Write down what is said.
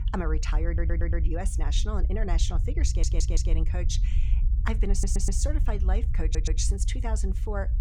I'm a retired U.S. national and international figure skating coach. I've been a certified life coach since 2004,